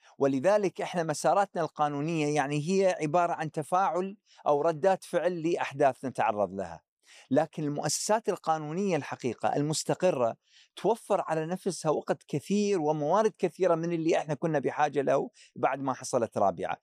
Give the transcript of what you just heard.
ولذلك احنا مساراتنا القانونيه يعني هي عباره عن تفاعل او ردات فعل لاحداث نتعرض لها. لكن المؤسسات القانونية الحقيقة المستقرة توفر على نفسها وقت كثير وموارد كثيرة من اللي احنا كنا بحاجة له بعد ما حصلت رابعة